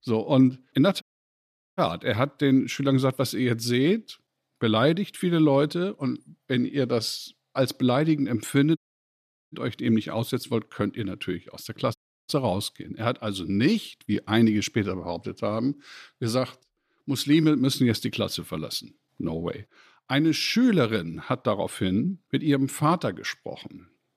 So, und in der Tat, er hat den Schülern gesagt, was ihr jetzt seht, beleidigt viele Leute. Und wenn ihr das als beleidigend empfindet, euch dem nicht aussetzen wollt, könnt ihr natürlich aus der Klasse rausgehen. Er hat also nicht, wie einige später behauptet haben, gesagt, Muslime müssen jetzt die Klasse verlassen. No way. Eine Schülerin hat daraufhin mit ihrem Vater gesprochen.